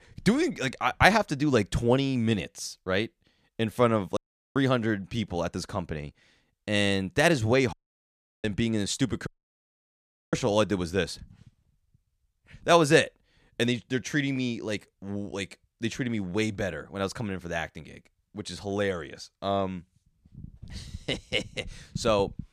doing like I have to do like twenty minutes right in front of like three hundred people at this company, and that is way than being in a stupid commercial. commercial, all I did was this. That was it. And they they're treating me like like they treated me way better when I was coming in for the acting gig, which is hilarious. Um, so